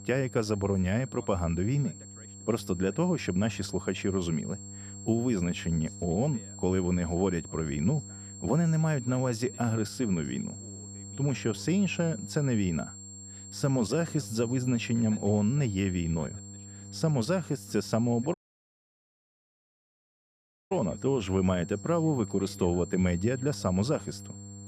яка забороняє пропаганду війни. Просто для того, щоб наші слухачі розуміли у визначенні ООН, коли вони говорять про війну, вони не мають на увазі агресивну війну, тому що все інше це не війна. Самозахист за визначенням ООН не є війною. Самозахист це самооборона, тож ви маєте право використовувати медіа для самозахисту